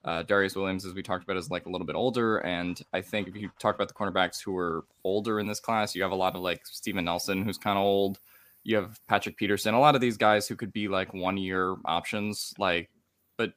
Uh, Darius Williams, as we talked about, is like a little bit older. And I think if you talk about the cornerbacks who are older in this class, you have a lot of like Steven Nelson, who's kind of old. You have Patrick Peterson, a lot of these guys who could be like one year options. Like, but